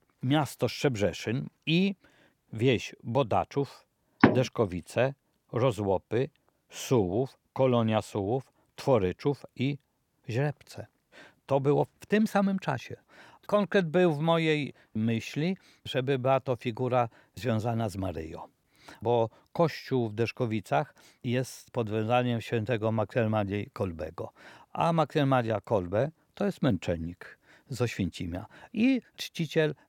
miasto Szczebrzeszyn i wieś bodaczów, deszkowice, rozłopy, sułów, kolonia sułów, tworyczów i źrebce. To było w tym samym czasie. Konkret był w mojej myśli, żeby była to figura związana z Maryją, bo kościół w deszkowicach jest podwiązaniem świętego Makrelmadię Kolbego. A Makrelmadia Kolbe to jest męczennik z Oświęcimia. i czciciel